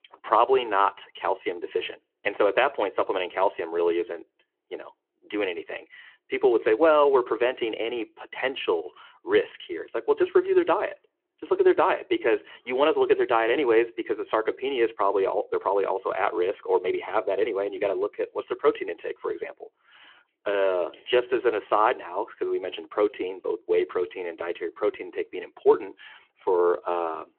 probably not calcium deficient and so at that point supplementing calcium really isn't you know doing anything people would say well we're preventing any potential risk here it's like well just review their diet just look at their diet because you want to look at their diet anyways because the sarcopenia is probably all, they're probably also at risk or maybe have that anyway and you got to look at what's their protein intake for example uh, just as an aside now because we mentioned protein both whey protein and dietary protein intake being important for